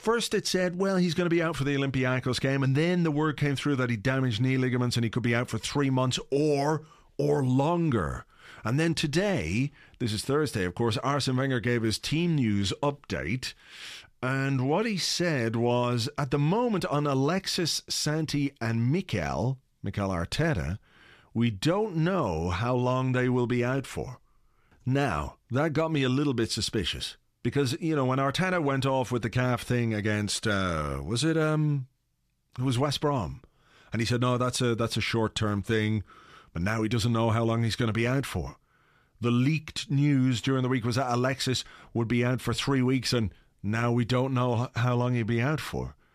First it said, well, he's going to be out for the Olympiacos game and then the word came through that he damaged knee ligaments and he could be out for 3 months or or longer. And then today, this is Thursday, of course, Arsene Wenger gave his team news update and what he said was at the moment on Alexis Santi and Mikel, Mikel Arteta, we don't know how long they will be out for. Now, that got me a little bit suspicious. Because you know when Artana went off with the calf thing against uh, was it um it was West Brom, and he said no that's a that's a short term thing, but now he doesn't know how long he's going to be out for. The leaked news during the week was that Alexis would be out for three weeks, and now we don't know how long he'd be out for